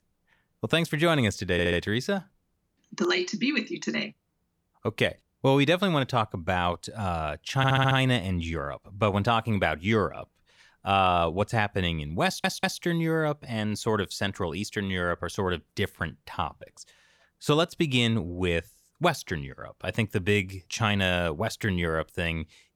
Well, thanks for joining us today, Teresa. Delay to be with you today. Okay. Well, we definitely want to talk about uh, China and Europe. But when talking about Europe, uh, what's happening in Western Europe and sort of Central Eastern Europe are sort of different topics. So let's begin with Western Europe. I think the big China Western Europe thing